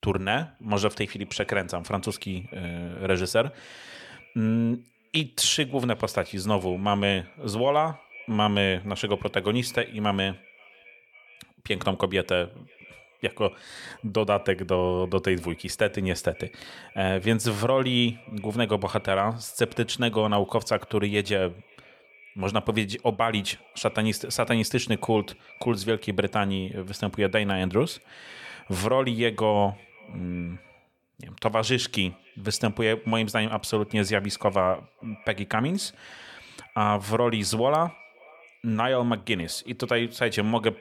Tourne, może w tej chwili przekręcam, francuski reżyser. I trzy główne postaci. Znowu mamy złola, mamy naszego protagonistę i mamy piękną kobietę. Jako dodatek do, do tej dwójki. Stety, niestety. Więc w roli głównego bohatera, sceptycznego naukowca, który jedzie można powiedzieć, obalić satanistyczny kult kult z Wielkiej Brytanii występuje Dana Andrews. W roli jego nie wiem, towarzyszki występuje, moim zdaniem, absolutnie zjawiskowa Peggy Cummings, a w roli Zwola Niall McGuinness. I tutaj, słuchajcie, mogę,